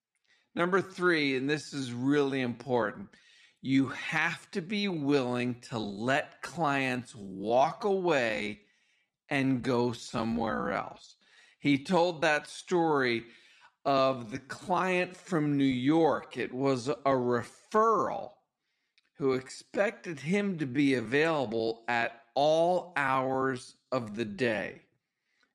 Number three, and this is really important, you have to be willing to let clients walk away and go somewhere else. He told that story of the client from New York. It was a referral who expected him to be available at all hours of the day.